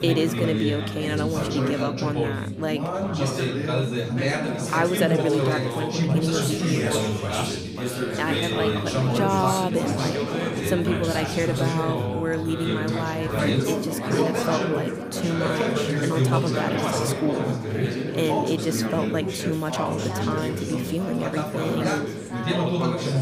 it is gonna be okay, and I don't want you to give up on that. Like, I was at a really dark point at the beginning of the year. I had like quit my job, and like some people that I cared about were leaving my life, and it just kind of felt like too much. And on top of that, it was like school, and it just felt like too much all of the time to be feeling everything. And